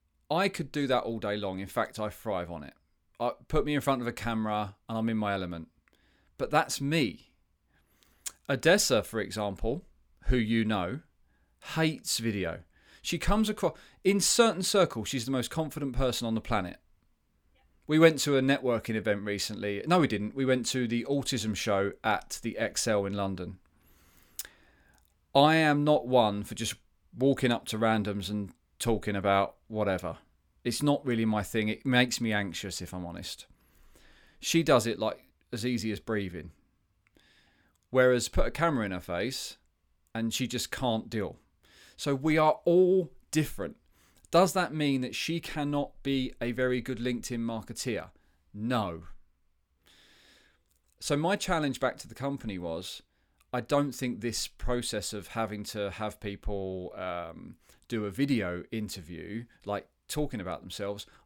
I could do that all day long. In fact, I thrive on it. I put me in front of a camera, and I'm in my element. But that's me. Odessa, for example, who you know, hates video. She comes across, in certain circles, she's the most confident person on the planet. Yep. We went to a networking event recently. No, we didn't. We went to the autism show at the XL in London. I am not one for just walking up to randoms and talking about whatever. It's not really my thing. It makes me anxious, if I'm honest. She does it like as easy as breathing. Whereas put a camera in her face and she just can't deal. So we are all different. Does that mean that she cannot be a very good LinkedIn marketeer? No. So my challenge back to the company was I don't think this process of having to have people um, do a video interview, like talking about themselves,